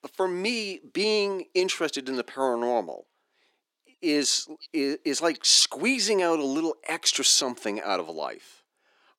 for me, being interested in the paranormal is, is is like squeezing out a little extra something out of life.